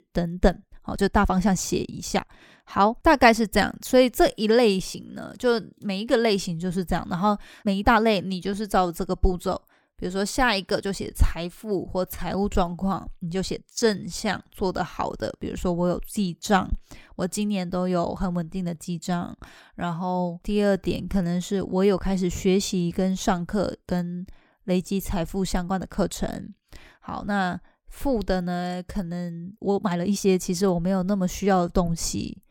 等等。好，就是大方向写一下。好，大概是这样。所以这一类型呢，就每一个类型就是这样。然后每一大类，你就是照这个步骤。比如说下一个就写财富或财务状况，你就写正向做得好的。比如说我有记账，我今年都有很稳定的记账。然后第二点可能是我有开始学习跟上课跟累积财富相关的课程。好，那。负的呢，可能我买了一些，其实我没有那么需要的东西